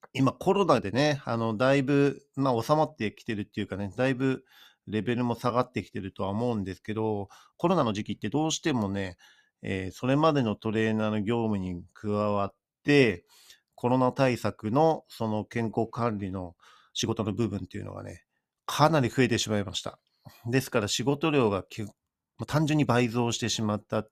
今、コロナでね、あのだいぶ、まあ、収まってきてるっていうかね、だいぶレベルも下がってきてるとは思うんですけど、コロナの時期ってどうしてもね、えー、それまでのトレーナーの業務に加わって、コロナ対策のその健康管理の仕事の部分っていうのがね、かなり増えてしまいました。ですから仕事量が単純に倍増してしまったっ